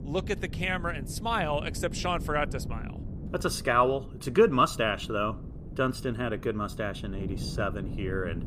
look at the camera, and smile, except Sean forgot to smile. That's a scowl. It's a good mustache though. Dunstan had a good mustache in 87 here and